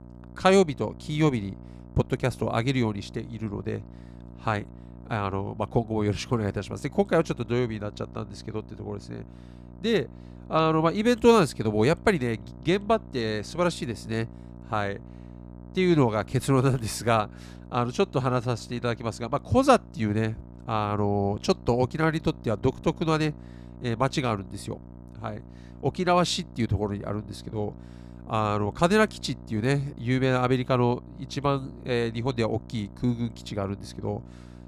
火曜日と金曜日にポッドキャストを上げるようにしているので、はい。あのまあ、今後もよろししくお願いいたします、ね、今回はちょっと土曜日になっちゃったんですけどっていうところですね。で、あのまあ、イベントなんですけども、やっぱりね、現場って素晴らしいですね。はい、っていうのが結論なんですがあの、ちょっと話させていただきますが、コ、ま、ザ、あ、っていうねあの、ちょっと沖縄にとっては独特なね、えー、町があるんですよ、はい。沖縄市っていうところにあるんですけど、あのカネラ基地っていうね、有名なアメリカの一番、えー、日本では大きい空軍基地があるんですけど、